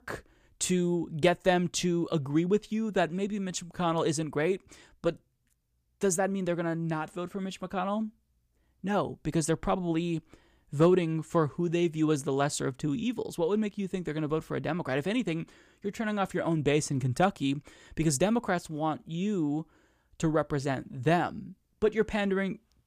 to get them to agree with you that maybe Mitch McConnell isn't great, but does that mean they're gonna not vote for Mitch McConnell? No, because they're probably Voting for who they view as the lesser of two evils. What would make you think they're going to vote for a Democrat? If anything, you're turning off your own base in Kentucky because Democrats want you to represent them. But you're pandering